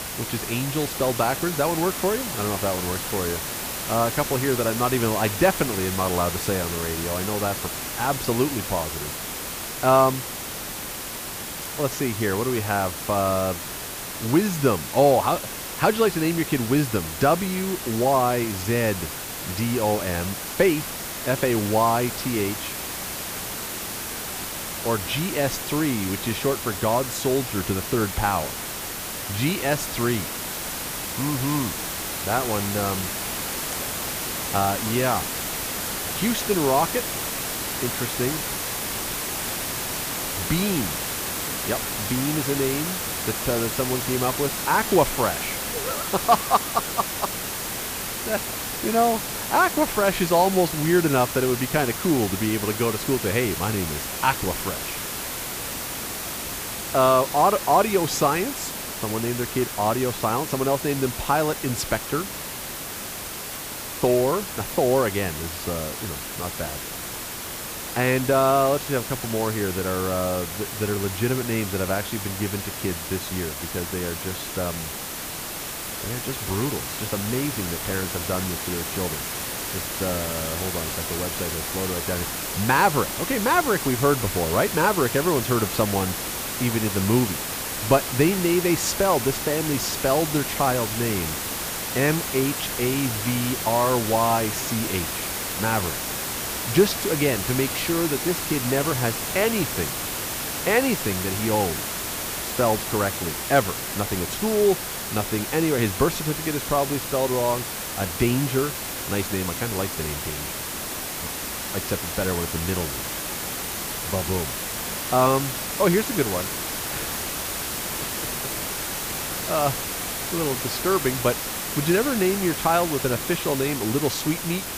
which is angel spelled backwards. That one work for you? I don't know if that one works for you. Uh, a couple here that I'm not even, I definitely am not allowed to say on the radio. I know that for absolutely positive. Um, let's see here. What do we have? Uh, wisdom. Oh, how would you like to name your kid Wisdom? W-Y-Z-D-O-M. Faith. F-A-Y-T-H. Or G-S-3, which is short for God's soldier to the third power. G-S-3. Mm-hmm. That one, um. Uh, yeah houston rocket interesting bean yep bean is a name that, uh, that someone came up with aquafresh that, you know aquafresh is almost weird enough that it would be kind of cool to be able to go to school to say hey my name is aquafresh uh, Aud- audio science someone named their kid audio Science. someone else named them pilot inspector Thor. Now, Thor again is uh, you know not bad. And uh, let's just have a couple more here that are uh, th- that are legitimate names that have actually been given to kids this year because they are just um, they are just brutal. It's just amazing that parents have done this to their children. Just uh, hold on a sec. The website has slowed right down here. Maverick. Okay, Maverick. We've heard before, right? Maverick. Everyone's heard of someone even in the movies. But they they spelled this family spelled their child's name. M H A V R Y C H. Maverick. Just to, again, to make sure that this kid never has anything, anything that he owns spelled correctly, ever. Nothing at school, nothing anywhere. His birth certificate is probably spelled wrong. A danger. Nice name. I kind of like the name danger, except it's better when it's a middle name. Ba boom. Um, oh, here's a good one. uh, a little disturbing, but. Would you ever name your child with an official name, Little Sweetmeat?